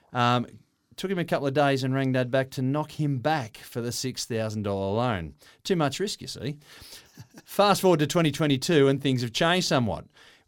Um, took him a couple of days and rang Dad back to knock him back for the six thousand dollar loan. Too much risk, you see." Fast forward to twenty twenty two and things have changed somewhat.